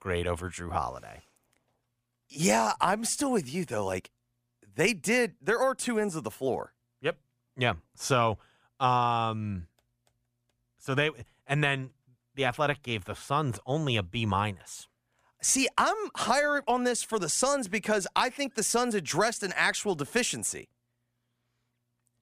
over Drew Holiday. Yeah, I'm still with you though. Like they did there are two ends of the floor. Yep. Yeah. So, um so they and then the Athletic gave the Suns only a B minus. See, I'm higher on this for the Suns because I think the Suns addressed an actual deficiency.